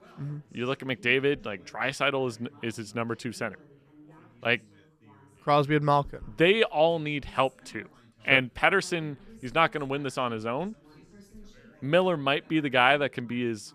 You look at McDavid, like Drysital is is his number two center, like Crosby and Malkin. They all need help too. Sure. and patterson he's not going to win this on his own miller might be the guy that can be his